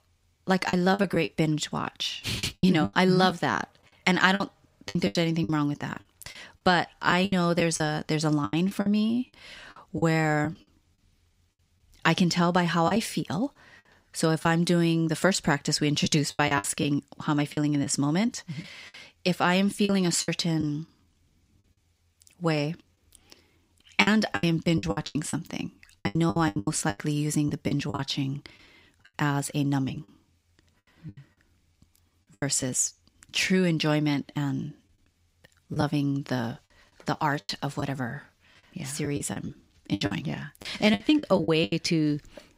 Like, I love a great binge watch. You know, mm-hmm. I love that, and I don't think there's anything wrong with that. But I know there's a there's a line for me where I can tell by how I feel. So if I'm doing the first practice we introduced by asking, "How am I feeling in this moment?" Mm-hmm. If I am feeling a certain way, and I am binge watching something, I know I'm most likely using the binge watching as a numbing versus true enjoyment and loving the the art of whatever yeah. series I'm enjoying. Yeah, and I think a way to